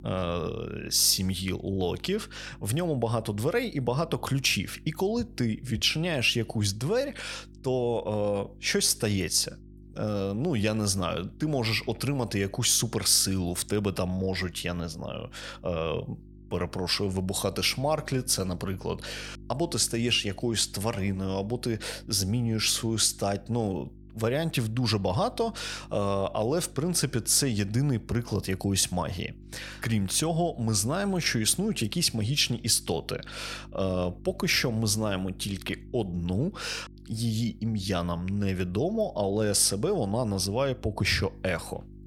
сім'ї локів, в ньому багато дверей і багато ключів. І коли ти відчиняєш якусь двері, то uh, щось стається. Uh, ну, я не знаю, ти можеш отримати якусь суперсилу, в тебе там можуть, я не знаю. Uh, Перепрошую вибухати шмарклі, це, наприклад, або ти стаєш якоюсь твариною, або ти змінюєш свою стать. Ну варіантів дуже багато, але в принципі це єдиний приклад якоїсь магії. Крім цього, ми знаємо, що існують якісь магічні істоти. Поки що ми знаємо тільки одну. Її ім'я нам невідомо, але себе вона називає поки що ехо.